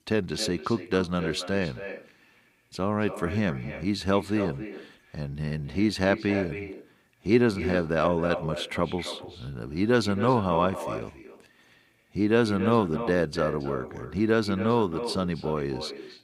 tend to say cook doesn't understand it's all right for him he's healthy and and, and he's happy and he doesn't have the, all that much troubles he doesn't know how i feel he doesn't know that dad's out of work and he doesn't know that sonny boy has